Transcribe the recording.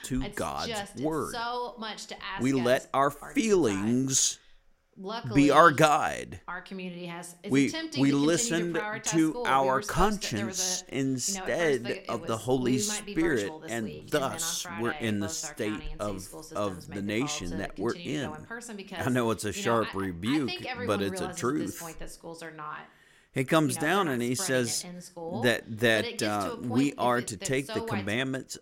to god's word we let our feelings be our guide we, we listened to our conscience instead of the Holy Spirit, and thus we're in the state of, of the nation that we're in. I know it's a sharp rebuke, but it's a truth. He comes down and he says that, that uh, we are to take the commandments